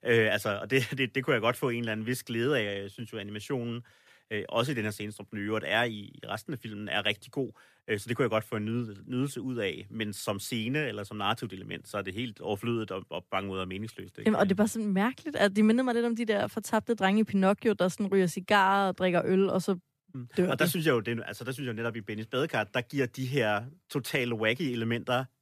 altså, og det, det, det kunne jeg godt få en eller anden vis glæde af, jeg synes jo, animationen, øh, også i den her scene, som den er gjort, er i er i resten af filmen, er rigtig god, øh, så det kunne jeg godt få en nyd, nydelse ud af, men som scene eller som narrativt element, så er det helt overflødigt og, og bange ud af meningsløst. Jamen, og det er bare sådan mærkeligt, at altså, det minder mig lidt om de der fortabte drenge i Pinocchio, der sådan ryger cigarer og drikker øl, og så... Det okay. Og der synes, jeg jo, det, altså, der synes jeg jo netop, i Benny's Badekart, der giver de her totale wacky elementer,